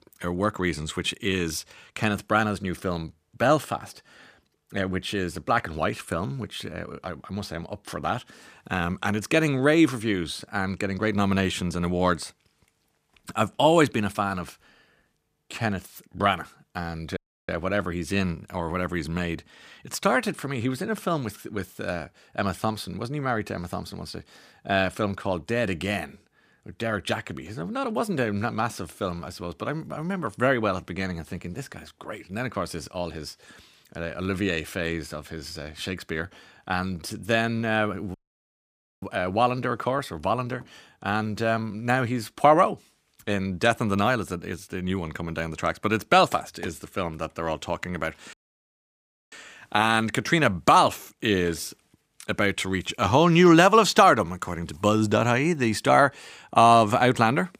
work reasons, which is Kenneth Branagh's new film, Belfast, uh, which is a black and white film, which uh, I, I must say I'm up for that. Um, and it's getting rave reviews and getting great nominations and awards. I've always been a fan of Kenneth Branagh. And uh, whatever he's in or whatever he's made, it started for me. He was in a film with, with uh, Emma Thompson, wasn't he? Married to Emma Thompson once uh, a film called Dead Again with Derek Jacobi. He's not it wasn't a massive film, I suppose, but I, m- I remember very well at the beginning and thinking this guy's great. And then of course there's all his uh, Olivier phase of his uh, Shakespeare, and then uh, w- uh, Wallander, of course, or Wallander, and um, now he's Poirot in death and the nile is, it, is the new one coming down the tracks, but it's belfast is the film that they're all talking about. and katrina balf is about to reach a whole new level of stardom, according to Buzz.ie, the star of outlander.